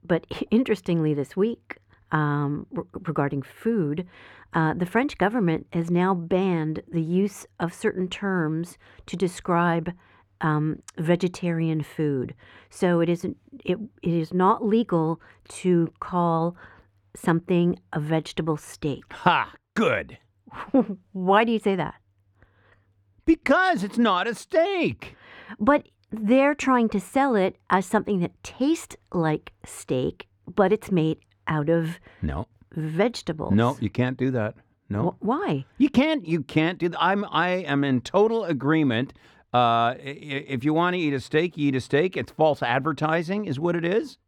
but interestingly, this week um, re- regarding food, uh, the French government has now banned the use of certain terms to describe. Um, vegetarian food, so it is it, it is not legal to call something a vegetable steak. Ha! Good. why do you say that? Because it's not a steak. But they're trying to sell it as something that tastes like steak, but it's made out of no vegetables. No, you can't do that. No, Wh- why you can't? You can't do that. I'm I am in total agreement. Uh, if you want to eat a steak, you eat a steak. It's false advertising, is what it is.